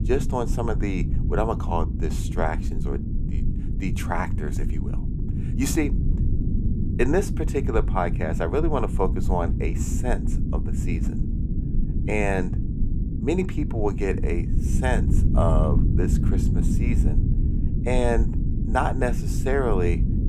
just on some of the what i'm going to call distractions or de- detractors if you will you see in this particular podcast i really want to focus on a sense of the season and many people will get a sense of this christmas season and not necessarily